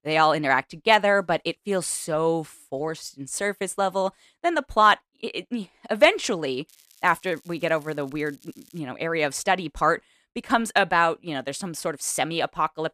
they all interact together, but it feels so forced and surface level. Then the plot it, it, eventually after we get over the weird, you know, area of study part becomes about, you know, there's some sort of semi